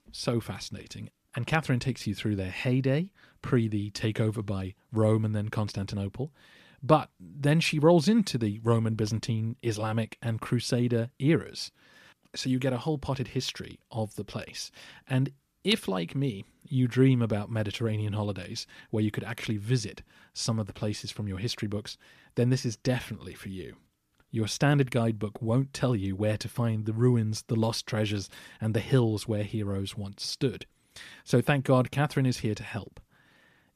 so fascinating, and Catherine takes you through their heyday pre the takeover by Rome and then Constantinople. But then she rolls into the Roman, Byzantine, Islamic, and Crusader eras. So you get a whole potted history of the place. And if, like me, you dream about Mediterranean holidays where you could actually visit some of the places from your history books, then this is definitely for you. Your standard guidebook won't tell you where to find the ruins, the lost treasures, and the hills where heroes once stood. So thank God Catherine is here to help.